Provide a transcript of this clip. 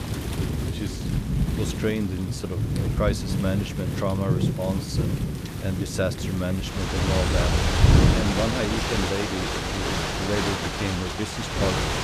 she's was trained in sort of a crisis management trauma response and and disaster management and all that and one Haitian lady who later became her business partner